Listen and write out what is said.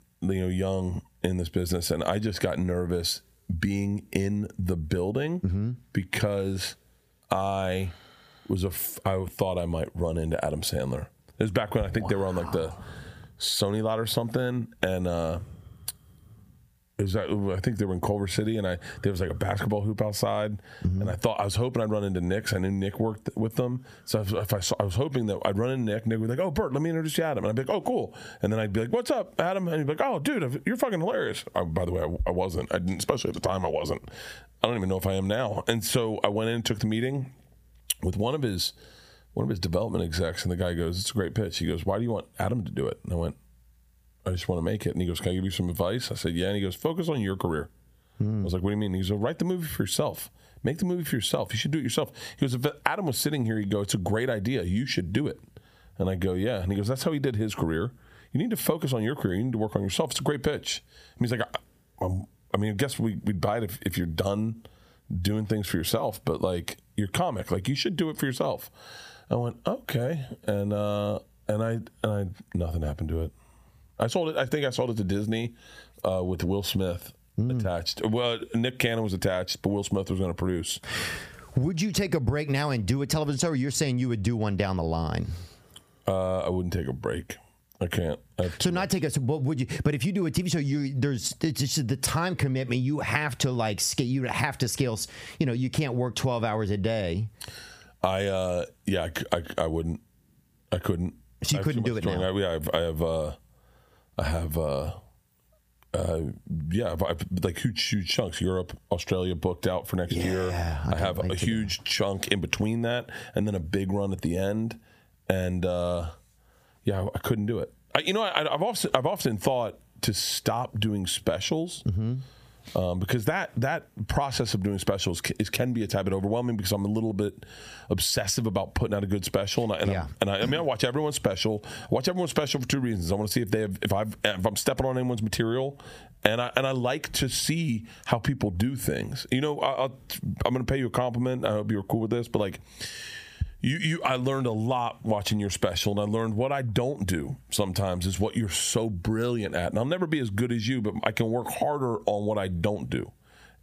you know, young in this business. And I just got nervous being in the building mm-hmm. because I was a, f- I thought I might run into Adam Sandler. It was back when I think wow. they were on like the Sony lot or something. And, uh, was I think they were in Culver City and I there was like a basketball hoop outside mm-hmm. and I thought I was hoping I'd run into Nicks. I knew Nick worked with them, so if I, saw, I was hoping that I'd run into Nick. Nick be like, "Oh, Bert, let me introduce you to Adam." And I'd be like, "Oh, cool." And then I'd be like, "What's up, Adam?" And he'd be like, "Oh, dude, I've, you're fucking hilarious." Oh, by the way, I, I wasn't. I didn't, especially at the time, I wasn't. I don't even know if I am now. And so I went in and took the meeting with one of his one of his development execs, and the guy goes, "It's a great pitch." He goes, "Why do you want Adam to do it?" And I went. I just want to make it, and he goes, "Can I give you some advice?" I said, "Yeah." And he goes, "Focus on your career." Mm. I was like, "What do you mean?" And he goes, "Write the movie for yourself. Make the movie for yourself. You should do it yourself." He goes, "If Adam was sitting here, he'd go, go, it's a great idea. You should do it.'" And I go, "Yeah." And he goes, "That's how he did his career. You need to focus on your career. You need to work on yourself. It's a great pitch." And he's like, I, I'm, "I mean, I guess we, we'd buy it if, if you're done doing things for yourself, but like, you're comic. Like, you should do it for yourself." I went, "Okay," and uh and I and I nothing happened to it. I sold it I think I sold it to Disney uh, with Will Smith attached. Mm. Well, Nick Cannon was attached, but Will Smith was going to produce. Would you take a break now and do a television show or you're saying you would do one down the line? Uh, I wouldn't take a break. I can't. I so much. not take a would you but if you do a TV show you there's it's just the time commitment you have to like you have to scale, you know, you can't work 12 hours a day. I uh yeah I I, I wouldn't I couldn't. So you I couldn't do, do it now. I, Yeah, I have I have uh i have uh uh yeah I've, I've, like huge huge chunks europe Australia booked out for next yeah, year i have like a huge chunk in between that and then a big run at the end and uh yeah I, I couldn't do it i you know i have often- i've often thought to stop doing specials mm-hmm. um because that that process of doing specials c- is can be a tad bit overwhelming because I'm a little bit obsessive about putting out a good special and I, and, yeah. and I, I mean I watch everyone's special I watch everyone's special for two reasons I want to see if they have if I if I'm stepping on anyone's material and I and I like to see how people do things you know I I'll, I'm going to pay you a compliment I hope you're cool with this but like you you I learned a lot watching your special and I learned what I don't do sometimes is what you're so brilliant at and I'll never be as good as you but I can work harder on what I don't do